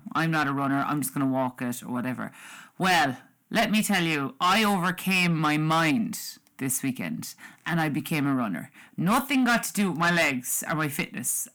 I'm not a runner, I'm just gonna walk it or whatever. Well, let me tell you, I overcame my mind this weekend and I became a runner. Nothing got to do with my legs or my fitness.